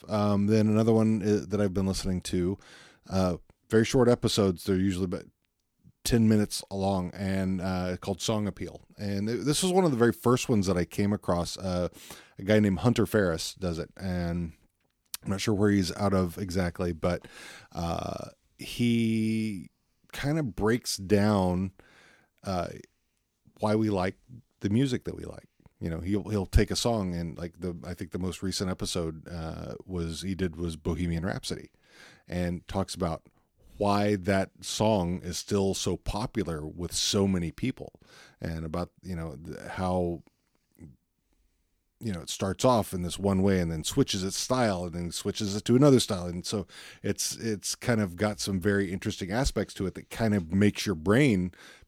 um Then another one is, that I've been listening to, uh very short episodes. They're usually about ten minutes long and uh, called Song Appeal. And it, this was one of the very first ones that I came across. Uh, a guy named Hunter Ferris does it and. I'm not sure where he's out of exactly but uh he kind of breaks down uh why we like the music that we like you know he'll he'll take a song and like the i think the most recent episode uh was he did was Bohemian Rhapsody and talks about why that song is still so popular with so many people and about you know how you know, it starts off in this one way and then switches its style and then switches it to another style. And so it's, it's kind of got some very interesting aspects to it that kind of makes your brain